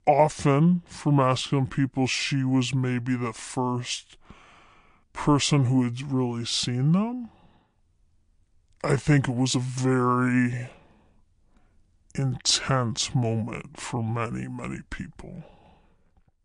often for masculine people, she was maybe the first person who had really seen them. I think it was a very intense moment for many, many people.